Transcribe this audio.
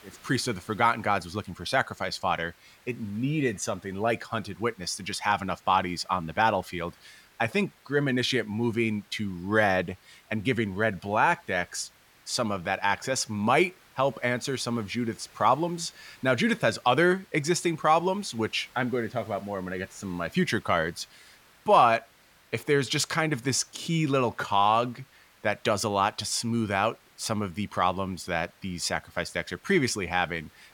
if Priest of the Forgotten Gods was looking for sacrifice fodder, it needed something like Hunted Witness to just have enough bodies on the battlefield. I think Grim Initiate moving to red and giving red black decks some of that access might help answer some of Judith's problems. Now, Judith has other existing problems, which I'm going to talk about more when I get to some of my future cards, but if there's just kind of this key little cog that does a lot to smooth out some of the problems that these sacrifice decks are previously having,